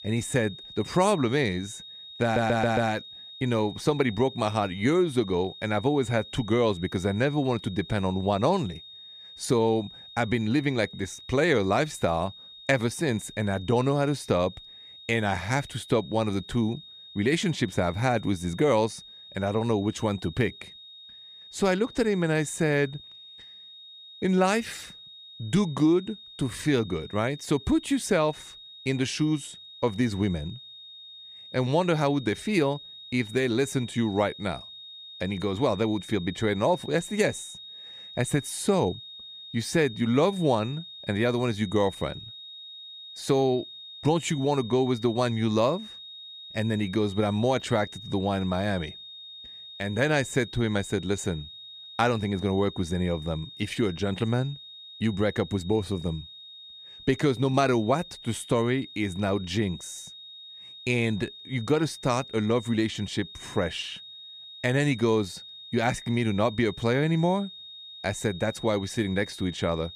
And he said, The problem is that, you know, somebody broke my heart years ago, and I've always had two girls because I never wanted to depend on one only. So I've been living like this player lifestyle ever since, and I don't know how to stop. And I have to stop one of the two relationships I've had with these girls, and I don't know which one to pick. So I looked at him and I said, In life, do good. To feel good, right? So put yourself in the shoes of these women, and wonder how would they feel if they listened to you right now. And he goes, well, they would feel betrayed and awful. Yes, yes. I said, so you said you love one, and the other one is your girlfriend. So don't you want to go with the one you love? And then he goes, but I'm more attracted to the one in Miami. And then I said to him, I said, listen, I don't think it's going to work with any of them if you're a gentleman you break up with both of them because no matter what the story is now jinx and you gotta start a love relationship fresh and then he goes you're asking me to not be a player anymore i said that's why we're sitting next to each other